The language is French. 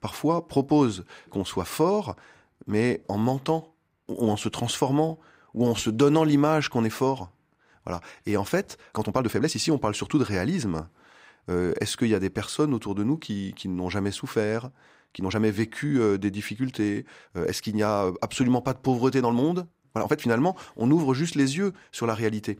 parfois, propose qu'on soit fort, mais en mentant, ou en se transformant, ou en se donnant l'image qu'on est fort. Voilà. Et en fait, quand on parle de faiblesse, ici, on parle surtout de réalisme. Euh, est-ce qu'il y a des personnes autour de nous qui, qui n'ont jamais souffert, qui n'ont jamais vécu euh, des difficultés euh, Est-ce qu'il n'y a absolument pas de pauvreté dans le monde Voilà. En fait, finalement, on ouvre juste les yeux sur la réalité.